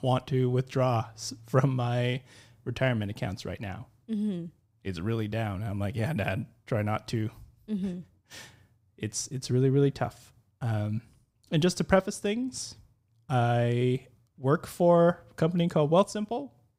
want to withdraw s- from my retirement accounts right now. Mm-hmm. It's really down. I'm like, yeah, dad, try not to. Mm-hmm. it's It's really, really tough. Um, and just to preface things i work for a company called wealth simple